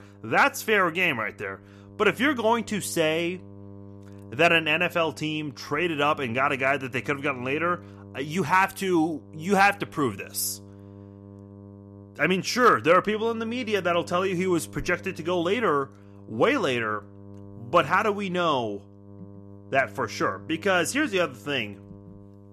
that's fair game right there. But if you're going to say that an NFL team traded up and got a guy that they could have gotten later, you have to you have to prove this. I mean, sure, there are people in the media that'll tell you he was projected to go later, way later. But how do we know that for sure? Because here's the other thing.